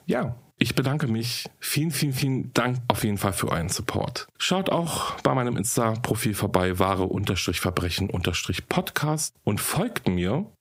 ja. Ich bedanke mich. Vielen, vielen, vielen Dank auf jeden Fall für euren Support. Schaut auch bei meinem Insta-Profil vorbei, wahre-verbrechen-podcast und folgt mir.